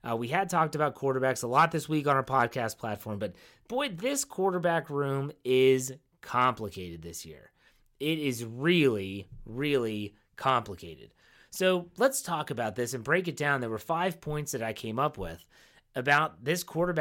Uh, we had talked about quarterbacks a lot this week on our podcast platform, but boy, this quarterback room is complicated this year. It is really, really complicated. So let's talk about this and break it down. There were five points that I came up with about this